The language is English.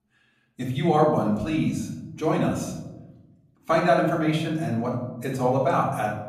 if you are one, please join us. Find out information and what it's all about at